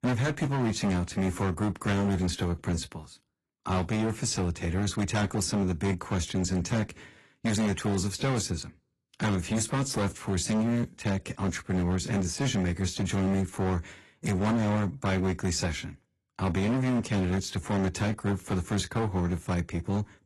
and I've had people reaching out to me for a group grounded in Stoic principles. I'll be your facilitator as we tackle some of the big questions in tech using the tools of Stoicism. I have a few spots left for senior tech entrepreneurs and decision makers to join me for a one-hour bi-weekly session. I'll be interviewing candidates to form a tight group for the first cohort of five people,